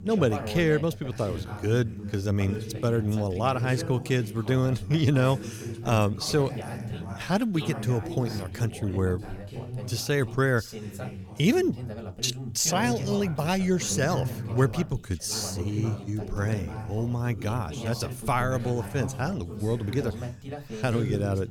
nobody cared. Most people thought it was good because, I mean, it's better than what a lot of high school kids were doing, you know? Um, so, how did we get to a point in our country where to say a prayer, even Silently by yourself, where people could see you praying. Oh my gosh, that's a fireable offense. How in the world do we get there? And how do we get out of it?